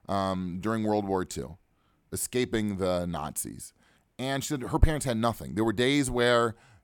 um, during World War II, escaping the Nazis. And she said her parents had nothing. There were days where.